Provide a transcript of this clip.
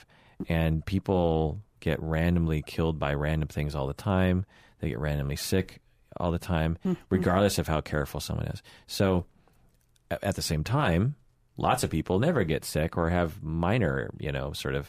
and people get randomly killed by random things all the time, they get randomly sick all the time regardless of how careful someone is. So at the same time, lots of people never get sick or have minor, you know, sort of